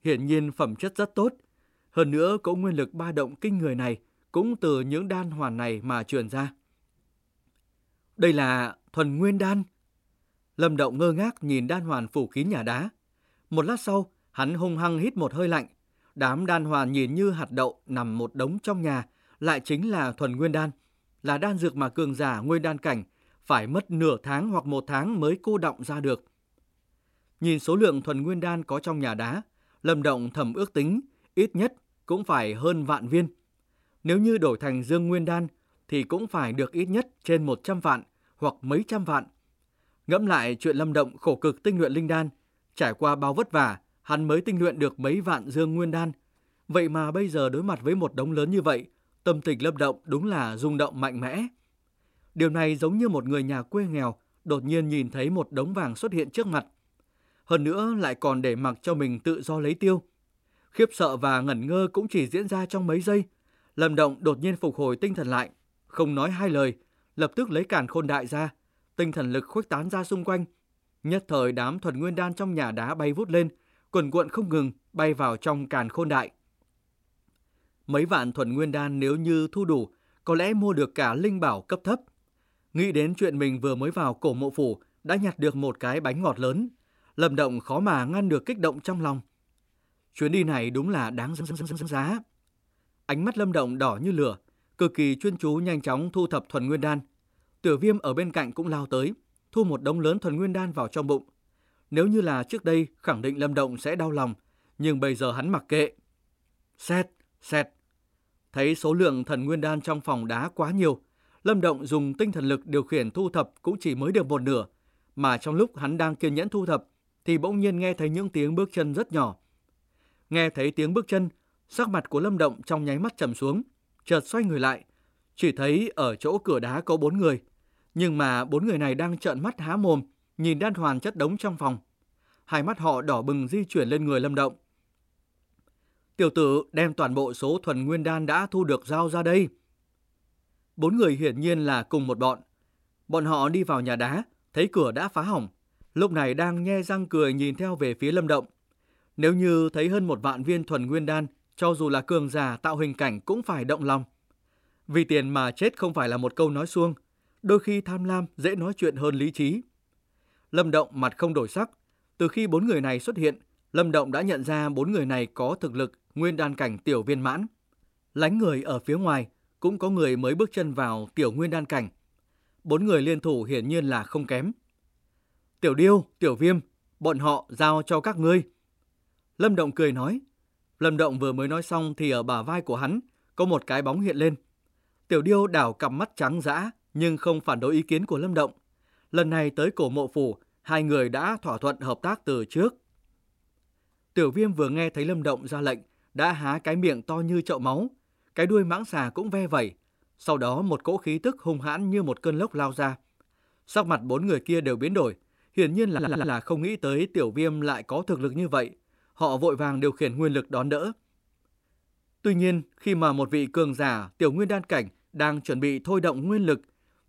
hiển nhiên phẩm chất rất tốt, hơn nữa có nguyên lực ba động kinh người này cũng từ những đan hoàn này mà truyền ra. Đây là thuần nguyên đan. Lâm Động ngơ ngác nhìn đan hoàn phủ khí nhà đá, một lát sau, hắn hung hăng hít một hơi lạnh, đám đan hoàn nhìn như hạt đậu nằm một đống trong nhà, lại chính là thuần nguyên đan, là đan dược mà cường giả nguyên đan cảnh phải mất nửa tháng hoặc một tháng mới cô động ra được. nhìn số lượng thuần nguyên đan có trong nhà đá lâm động thẩm ước tính ít nhất cũng phải hơn vạn viên. nếu như đổi thành dương nguyên đan thì cũng phải được ít nhất trên một trăm vạn hoặc mấy trăm vạn. ngẫm lại chuyện lâm động khổ cực tinh luyện linh đan trải qua bao vất vả hắn mới tinh luyện được mấy vạn dương nguyên đan. vậy mà bây giờ đối mặt với một đống lớn như vậy tâm tình lâm động đúng là rung động mạnh mẽ. Điều này giống như một người nhà quê nghèo đột nhiên nhìn thấy một đống vàng xuất hiện trước mặt. Hơn nữa lại còn để mặc cho mình tự do lấy tiêu. Khiếp sợ và ngẩn ngơ cũng chỉ diễn ra trong mấy giây. Lâm Động đột nhiên phục hồi tinh thần lại, không nói hai lời, lập tức lấy càn khôn đại ra, tinh thần lực khuếch tán ra xung quanh. Nhất thời đám thuần nguyên đan trong nhà đá bay vút lên, quần cuộn không ngừng bay vào trong càn khôn đại. Mấy vạn thuần nguyên đan nếu như thu đủ, có lẽ mua được cả linh bảo cấp thấp nghĩ đến chuyện mình vừa mới vào cổ mộ phủ đã nhặt được một cái bánh ngọt lớn lâm động khó mà ngăn được kích động trong lòng chuyến đi này đúng là đáng giá ánh mắt lâm động đỏ như lửa cực kỳ chuyên chú nhanh chóng thu thập thuần nguyên đan tiểu viêm ở bên cạnh cũng lao tới thu một đống lớn thuần nguyên đan vào trong bụng nếu như là trước đây khẳng định lâm động sẽ đau lòng nhưng bây giờ hắn mặc kệ xét xét thấy số lượng thần nguyên đan trong phòng đá quá nhiều Lâm Động dùng tinh thần lực điều khiển thu thập cũng chỉ mới được một nửa, mà trong lúc hắn đang kiên nhẫn thu thập thì bỗng nhiên nghe thấy những tiếng bước chân rất nhỏ. Nghe thấy tiếng bước chân, sắc mặt của Lâm Động trong nháy mắt trầm xuống, chợt xoay người lại, chỉ thấy ở chỗ cửa đá có bốn người, nhưng mà bốn người này đang trợn mắt há mồm nhìn đan hoàn chất đống trong phòng, hai mắt họ đỏ bừng di chuyển lên người Lâm Động. Tiểu tử đem toàn bộ số thuần nguyên đan đã thu được giao ra đây bốn người hiển nhiên là cùng một bọn. Bọn họ đi vào nhà đá, thấy cửa đã phá hỏng. Lúc này đang nhe răng cười nhìn theo về phía lâm động. Nếu như thấy hơn một vạn viên thuần nguyên đan, cho dù là cường già tạo hình cảnh cũng phải động lòng. Vì tiền mà chết không phải là một câu nói suông đôi khi tham lam dễ nói chuyện hơn lý trí. Lâm động mặt không đổi sắc. Từ khi bốn người này xuất hiện, Lâm Động đã nhận ra bốn người này có thực lực nguyên đan cảnh tiểu viên mãn. Lánh người ở phía ngoài, cũng có người mới bước chân vào tiểu nguyên đan cảnh. Bốn người liên thủ hiển nhiên là không kém. Tiểu Điêu, Tiểu Viêm, bọn họ giao cho các ngươi. Lâm Động cười nói. Lâm Động vừa mới nói xong thì ở bả vai của hắn có một cái bóng hiện lên. Tiểu Điêu đảo cặp mắt trắng dã nhưng không phản đối ý kiến của Lâm Động. Lần này tới cổ mộ phủ, hai người đã thỏa thuận hợp tác từ trước. Tiểu Viêm vừa nghe thấy Lâm Động ra lệnh đã há cái miệng to như chậu máu cái đuôi mãng xà cũng ve vẩy. Sau đó một cỗ khí tức hung hãn như một cơn lốc lao ra. Sắc mặt bốn người kia đều biến đổi, hiển nhiên là không nghĩ tới tiểu viêm lại có thực lực như vậy. Họ vội vàng điều khiển nguyên lực đón đỡ. Tuy nhiên, khi mà một vị cường giả tiểu nguyên đan cảnh đang chuẩn bị thôi động nguyên lực,